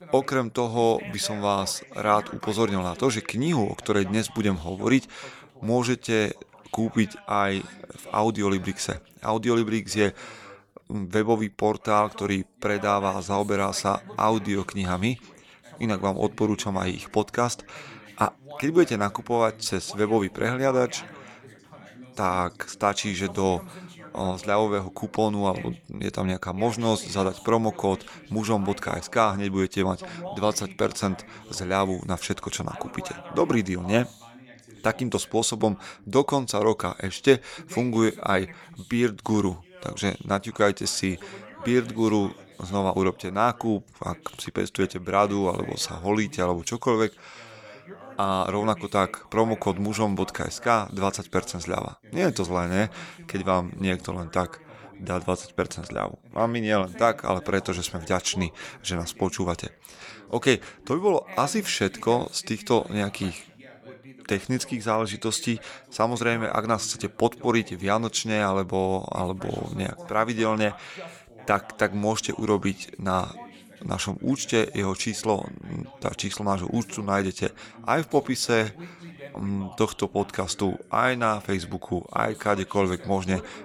Okrem toho by som vás rád upozornil na to, že knihu, o ktorej dnes budem hovoriť, môžete kúpiť aj v Audiolibrixe. Audiolibrix je webový portál, ktorý predáva a zaoberá sa audioknihami. Inak vám odporúčam aj ich podcast. A keď budete nakupovať cez webový prehliadač, tak stačí, že do zľavového kupónu alebo je tam nejaká možnosť zadať promokód mužom.sk a hneď budete mať 20% zľavu na všetko, čo nakúpite. Dobrý deal, nie? Takýmto spôsobom do konca roka ešte funguje aj Beard Guru. Takže naťukajte si Beard Guru, znova urobte nákup, ak si pestujete bradu alebo sa holíte alebo čokoľvek a rovnako tak promokod mužom.sk 20% zľava. Nie je to zlé, Keď vám niekto len tak dá 20% zľavu. A my nie len tak, ale preto, že sme vďační, že nás počúvate. OK, to by bolo asi všetko z týchto nejakých technických záležitostí. Samozrejme, ak nás chcete podporiť vianočne alebo, alebo nejak pravidelne, tak, tak môžete urobiť na našom účte, jeho číslo, tá číslo nášho účtu nájdete aj v popise tohto podcastu, aj na Facebooku, aj kadekoľvek možne,